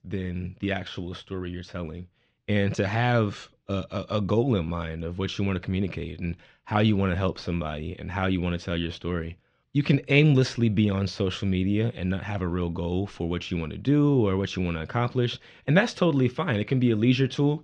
than the actual story you're telling and to have a, a, a goal in mind of what you want to communicate and how you want to help somebody and how you want to tell your story you can aimlessly be on social media and not have a real goal for what you want to do or what you want to accomplish, and that's totally fine. It can be a leisure tool.